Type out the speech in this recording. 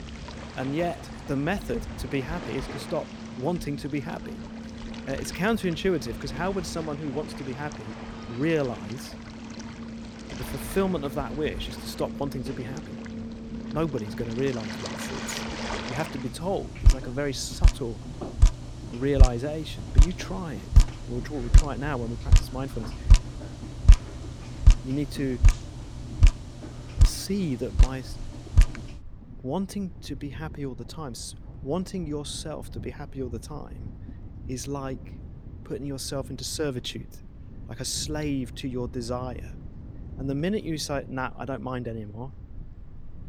and yet the method to be happy is to stop wanting to be happy. Uh, it's counterintuitive because how would someone who wants to be happy realise that the fulfilment of that wish is to stop wanting to be happy? nobody's going to realise that. It's, it's, you have to be told. it's like a very subtle realization, but you try it. we'll try it now when we practice mindfulness. you need to see that by wanting to be happy all the time, wanting yourself to be happy all the time, is like putting yourself into servitude, like a slave to your desire. and the minute you say, now nah, i don't mind anymore,